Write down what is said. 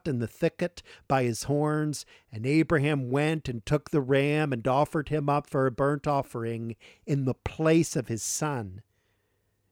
in the thicket by his horns. And Abraham went and took the ram and offered him up for a burnt offering in the place of his son.